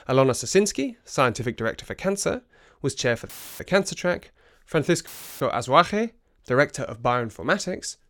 Alona Sasinski, Scientific Director for Cancer. Was chair for the cancer track. Francisco Azuaje, director of bioinformatics,